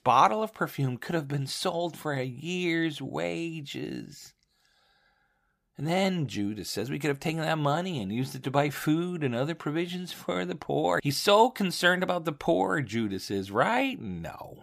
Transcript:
bottle of perfume could have been sold for a year's wages. And then Judas says we could have taken that money and used it to buy food and other provisions for the poor. He's so concerned about the poor, Judas is, right? No.